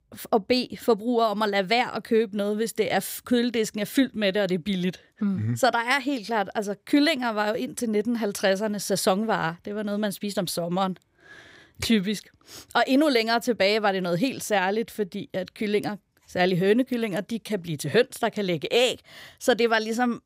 at bede forbrugere om at lade være at købe noget, hvis det er f- køledisken er fyldt med det, og det er billigt. Mm-hmm. Så der er helt klart, altså kyllinger var jo ind til 1950'ernes sæsonvarer. Det var noget, man spiste om sommeren. Typisk. Og endnu længere tilbage var det noget helt særligt, fordi at kyllinger, særligt hønekyllinger, de kan blive til høns, der kan lægge æg. Så det var ligesom,